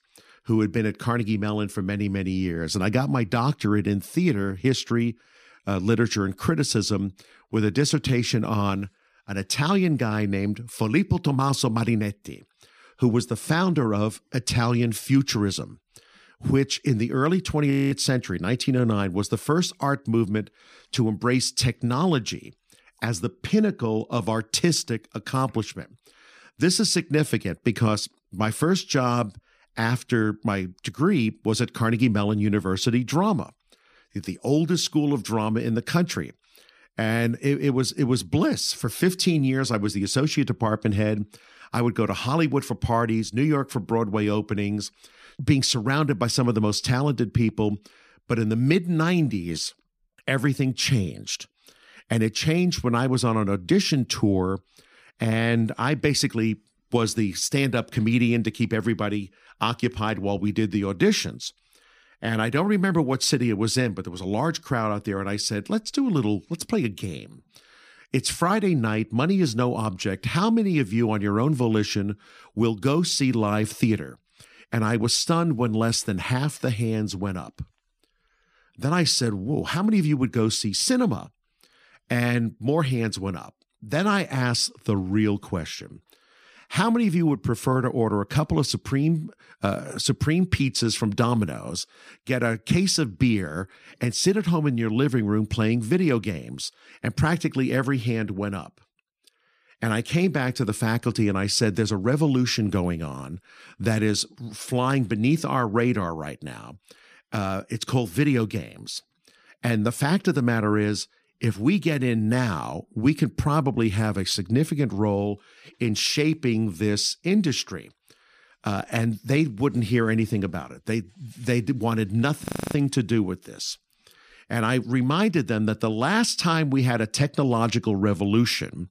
who had been at Carnegie Mellon for many, many years. And I got my doctorate in theater history. Uh, literature and criticism with a dissertation on an Italian guy named Filippo Tommaso Marinetti, who was the founder of Italian Futurism, which in the early 20th century, 1909, was the first art movement to embrace technology as the pinnacle of artistic accomplishment. This is significant because my first job after my degree was at Carnegie Mellon University Drama the oldest school of drama in the country. And it, it was it was bliss. For 15 years, I was the associate department head. I would go to Hollywood for parties, New York for Broadway openings, being surrounded by some of the most talented people. But in the mid-90s, everything changed. And it changed when I was on an audition tour and I basically was the stand-up comedian to keep everybody occupied while we did the auditions. And I don't remember what city it was in, but there was a large crowd out there. And I said, let's do a little, let's play a game. It's Friday night, money is no object. How many of you on your own volition will go see live theater? And I was stunned when less than half the hands went up. Then I said, whoa, how many of you would go see cinema? And more hands went up. Then I asked the real question. How many of you would prefer to order a couple of supreme, uh, supreme pizzas from Domino's, get a case of beer, and sit at home in your living room playing video games? And practically every hand went up. And I came back to the faculty and I said, "There's a revolution going on that is flying beneath our radar right now. Uh, it's called video games." And the fact of the matter is. If we get in now, we could probably have a significant role in shaping this industry. Uh, and they wouldn't hear anything about it. They, they wanted nothing to do with this. And I reminded them that the last time we had a technological revolution